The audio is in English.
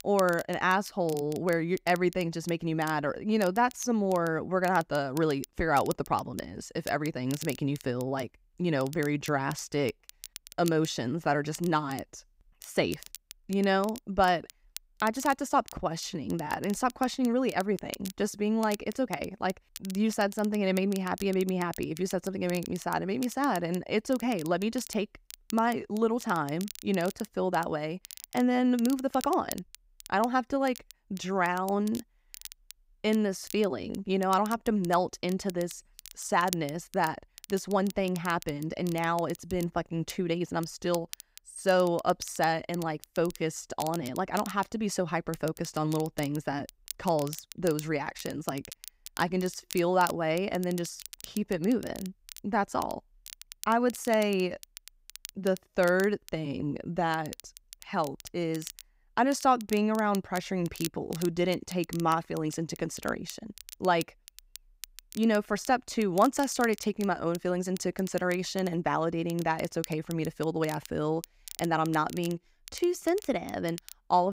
or an asshole where everything's just making you mad or you know, that's some more we're gonna have to really figure out what the problem is. If everything's making you feel like, you know, very drastic emotions that are just not safe, you know, but I just had to stop questioning that and stop questioning really everything just being like, it's okay. Like you said something and it made me happy. It made me happy. If you said something, it made me sad. It made me sad. And it's okay. Let me just take My little time, you know, to feel that way and then move the fuck on. I don't have to like drown in this feeling, you know, I don't have to melt into this sadness that this one thing happened and now it's been fucking two days and I'm still so upset and like focused on it. Like, I don't have to be so hyper focused on little things that cause those reactions. Like, I can just feel that way and then just keep it moving. That's all. I would say, the third thing that helped is I just stopped being around pressuring people who didn't take my feelings into consideration. Like, you know, for step two, once I started taking my own feelings into consideration and validating that it's okay for me to feel the way I feel and that I'm not being too sensitive and all